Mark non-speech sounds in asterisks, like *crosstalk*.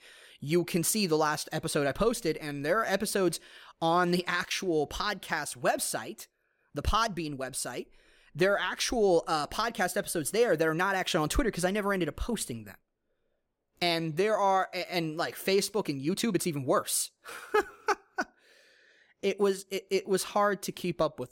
you can see the last episode I posted, and there are episodes on the actual podcast website, the Podbean website. There are actual uh, podcast episodes there that are not actually on Twitter because I never ended up posting them. And there are, and like Facebook and YouTube, it's even worse. *laughs* It was, it, it was hard to keep up